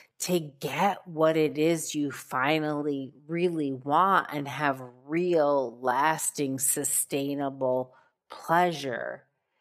to get what it is you finally really want and have real, lasting, sustainable pleasure.